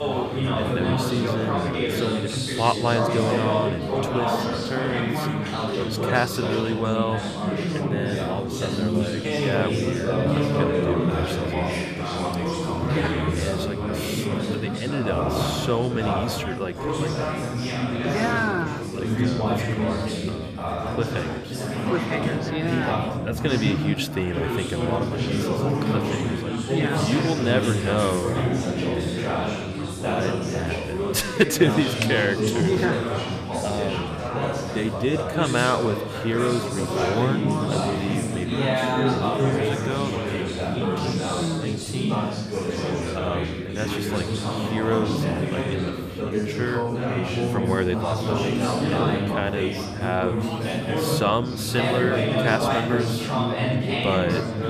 and every season there's like so many different plot lines going on and twists and turns it was casted really well and then all of a sudden they're like yeah we're not going to do another season yeah, and it's like they ended it on so many Easter like like, like uh, yeah like uh, what's it called um, cliffhangers cliffhangers yeah and that's gonna be a huge theme I think in a lot of my lists is like cliffhangers like yeah, you will never know what happened to these characters yeah. um they did come out with heroes reborn I believe maybe two years ago like 2018 2019. Mm. Um, and that's just like heroes, like in the future from where they'd left off, and they kind of have some similar cast members, but